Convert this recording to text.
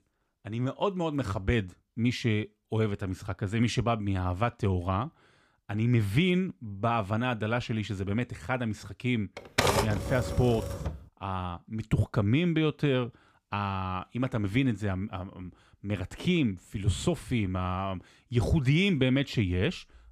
אני מאוד מאוד מכבד מי שאוהב את המשחק הזה, מי שבא מאהבה טהורה, אני מבין בהבנה הדלה שלי שזה באמת אחד המשחקים מענפי הספורט המתוחכמים ביותר, אם אתה מבין את זה, המרתקים, פילוסופיים, הייחודיים באמת שיש.